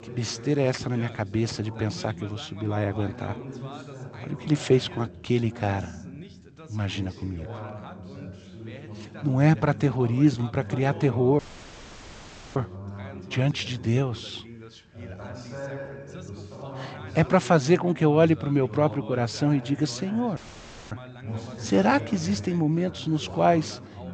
que besteira é essa na minha cabeça de pensar que eu vou subir lá e aguentar? Olha o que ele fez com aquele cara. Imagina comigo. Não é para terrorismo, para criar terror diante de Deus. É para fazer com que eu olhe para o meu próprio coração e diga: Senhor. Será que existem momentos nos quais